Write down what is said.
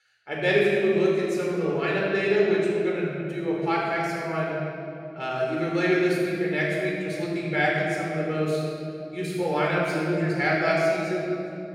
I bet if you would look at some of the lineup data, which we're going to do a podcast on uh, either later this week or next week, just looking back at some of the most useful lineups the Hoosiers had last season,